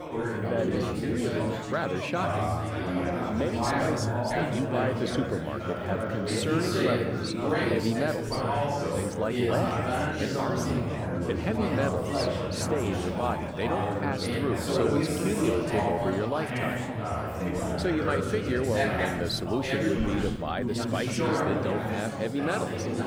that is really rather shocking. Many spices that you buy at the supermarket have concerning levels of heavy metals, things like lead and arsenic. And heavy metals stay in your body, they don't pass through, so it's cumulative over your lifetime. So you might figure well, then the solution would be to buy the spices that don't have heavy metals.